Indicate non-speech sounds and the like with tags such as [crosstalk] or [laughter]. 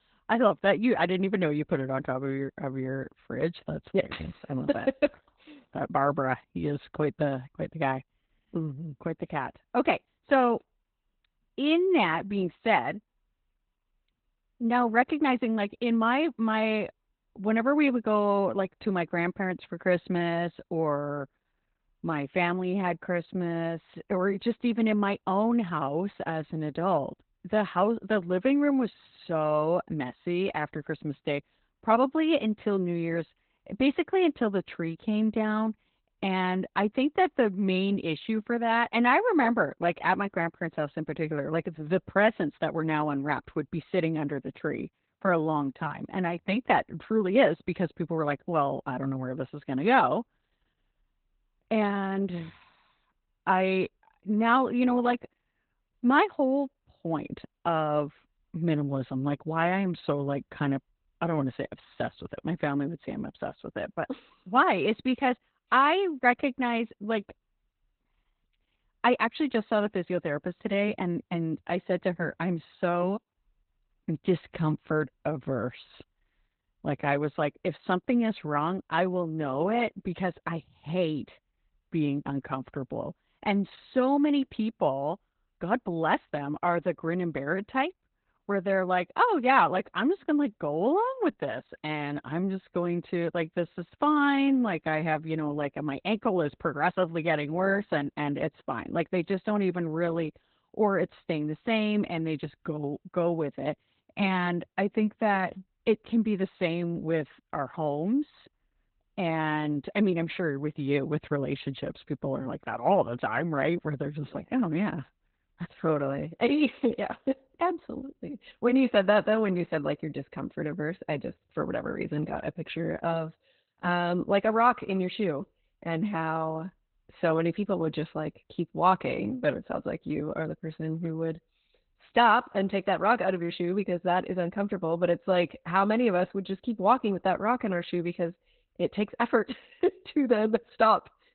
I love that you. I didn't even know you put it on top of your of your fridge. That's hilarious. Yeah. [laughs] I love that. That Barbara, he is quite the quite the guy. Quite the cat. Okay. So, in that being said, now recognizing like in my, my, whenever we would go like to my grandparents for Christmas or my family had Christmas or just even in my own house as an adult, the house, the living room was so messy after Christmas Day, probably until New Year's, basically until the tree came down and i think that the main issue for that and i remember like at my grandparents house in particular like the presents that were now unwrapped would be sitting under the tree for a long time and i think that truly is because people were like well i don't know where this is going to go and i now you know like my whole point of minimalism like why i am so like kind of i don't want to say obsessed with it my family would say i'm obsessed with it but [laughs] why is because i recognize like i actually just saw the physiotherapist today and and i said to her i'm so discomfort averse like i was like if something is wrong i will know it because i hate being uncomfortable and so many people god bless them are the grin and bear type where they're like oh yeah like i'm just gonna like go along with this and i'm just going to like this is fine like i have you know like my ankle is progressively getting worse and and it's fine like they just don't even really or it's staying the same and they just go go with it and i think that it can be the same with our homes and i mean i'm sure with you with relationships people are like that all the time right where they're just like oh yeah Totally. I, yeah. Absolutely. When you said that though, when you said like your discomfort averse, I just for whatever reason got a picture of um like a rock in your shoe and how so many people would just like keep walking, but it sounds like you are the person who would stop and take that rock out of your shoe because that is uncomfortable. But it's like how many of us would just keep walking with that rock in our shoe because it takes effort [laughs] to then stop